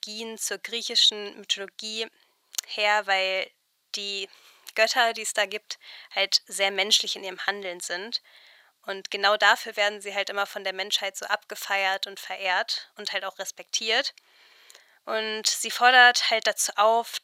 zur griechischen Mythologie her, weil die Götter, die es da gibt, halt sehr menschlich in ihrem Handeln sind. Und genau dafür werden sie halt immer von der Menschheit so abgefeiert und verehrt und halt auch respektiert. Und sie fordert halt dazu auf,